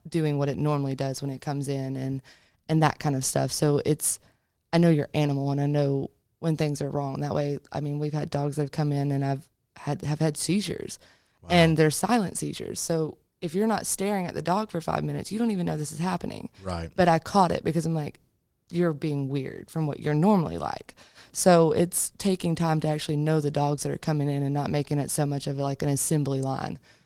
doing what it normally does when it comes in and and that kind of stuff. So it's I know your animal and I know when things are wrong. That way I mean we've had dogs that have come in and I've had have had seizures. Wow. And they silent seizures. So if you're not staring at the dog for five minutes, you don't even know this is happening. Right. But I caught it because I'm like, you're being weird from what you're normally like. So it's taking time to actually know the dogs that are coming in and not making it so much of like an assembly line